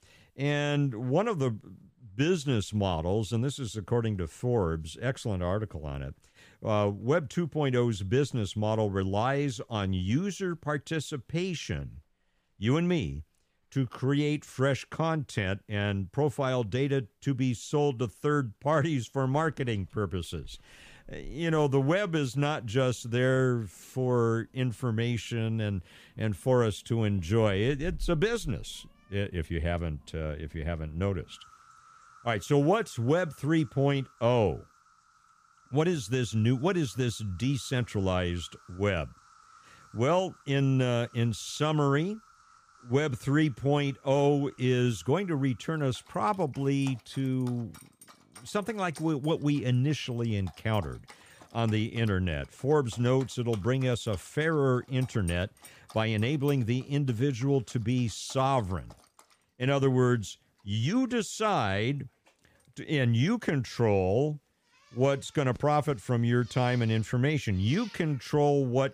And one of the Business models, and this is according to Forbes, excellent article on it. Uh, web 2.0's business model relies on user participation, you and me, to create fresh content and profile data to be sold to third parties for marketing purposes. You know the web is not just there for information and and for us to enjoy. It, it's a business. If you haven't uh, if you haven't noticed. All right, so what's Web 3.0? What is this new, what is this decentralized Web? Well, in, uh, in summary, Web 3.0 is going to return us probably to something like w- what we initially encountered on the Internet. Forbes notes it'll bring us a fairer Internet by enabling the individual to be sovereign. In other words, you decide. And you control what's going to profit from your time and information. You control what